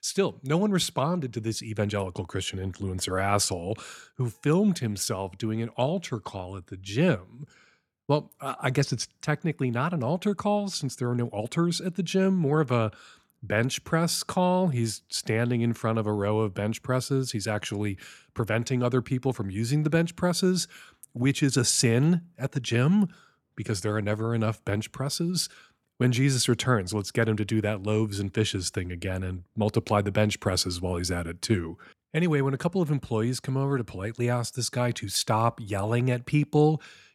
Still, no one responded to this evangelical Christian influencer asshole who filmed himself doing an altar call at the gym. Well, I guess it's technically not an altar call since there are no altars at the gym, more of a bench press call. He's standing in front of a row of bench presses. He's actually preventing other people from using the bench presses, which is a sin at the gym because there are never enough bench presses. When Jesus returns, let's get him to do that loaves and fishes thing again and multiply the bench presses while he's at it too. Anyway, when a couple of employees come over to politely ask this guy to stop yelling at people,